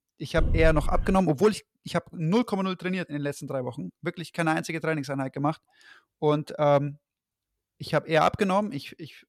ich habe eher noch abgenommen, obwohl ich, ich habe 0,0 trainiert in den letzten drei Wochen. Wirklich keine einzige Trainingseinheit gemacht. Und ähm, ich habe eher abgenommen. Ich, ich,